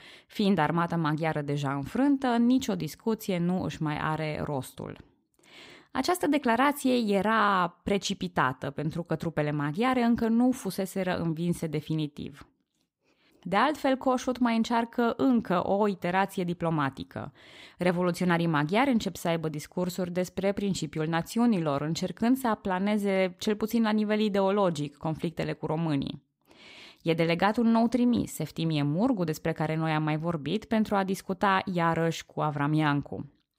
fiind armata maghiară deja înfrântă, nicio discuție nu își mai are rostul. Această declarație era precipitată pentru că trupele maghiare încă nu fuseseră învinse definitiv. De altfel, Coșut mai încearcă încă o iterație diplomatică. Revoluționarii maghiari încep să aibă discursuri despre principiul națiunilor, încercând să aplaneze, cel puțin la nivel ideologic, conflictele cu românii. E delegatul nou trimis, Seftimie Murgu, despre care noi am mai vorbit, pentru a discuta iarăși cu Avramiancu.